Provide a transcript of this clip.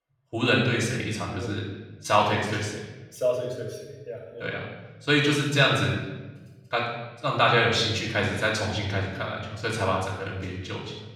湖人对谁，一场就是、嗯、Celtics 对谁。Celtics 对谁？Yeah, yeah.。对啊，所以就是这样子，大让大家有兴趣开始再重新开始看篮球，所以才把整个 NBA 救起